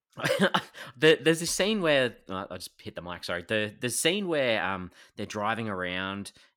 the, there's this scene where oh, I just hit the mic. Sorry. The the scene where um they're driving around